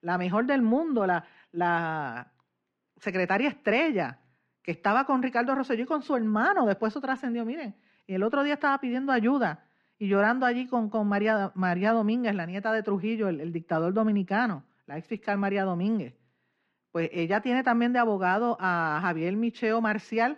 la mejor del mundo, la, la secretaria estrella, que estaba con Ricardo Rosselló y con su hermano, después su trascendió, miren, y el otro día estaba pidiendo ayuda y llorando allí con, con María, María Domínguez, la nieta de Trujillo, el, el dictador dominicano, la ex fiscal María Domínguez. Pues ella tiene también de abogado a Javier Micheo Marcial